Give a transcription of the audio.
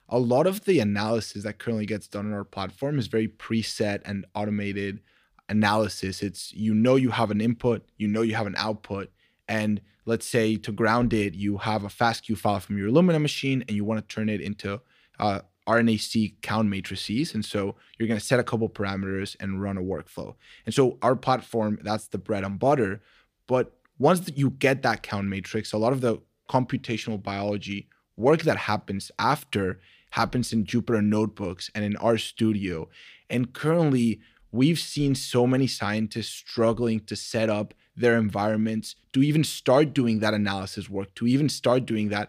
a lot of the analysis that currently gets done on our platform is very preset and automated analysis. It's you know, you have an input, you know, you have an output. And let's say to ground it, you have a FASTQ file from your Illumina machine and you want to turn it into uh, RNA-seq count matrices. And so you're going to set a couple parameters and run a workflow. And so, our platform, that's the bread and butter. But once that you get that count matrix, a lot of the computational biology work that happens after happens in Jupyter notebooks and in our studio. And currently we've seen so many scientists struggling to set up their environments to even start doing that analysis work, to even start doing that